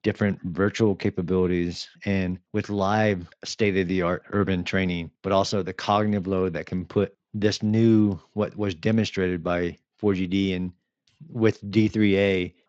different virtual capabilities and with live state of the art urban training, but also the cognitive load that can put. This new, what was demonstrated by 4GD and with D3A,